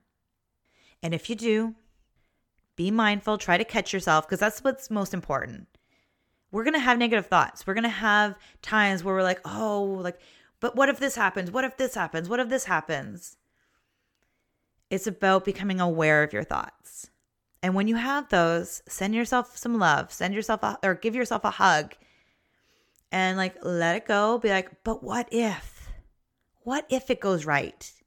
and if you do be mindful try to catch yourself because that's what's most important we're gonna have negative thoughts we're gonna have times where we're like oh like but what if this happens? What if this happens? What if this happens? It's about becoming aware of your thoughts, and when you have those, send yourself some love, send yourself a or give yourself a hug, and like let it go. Be like, but what if? What if it goes right?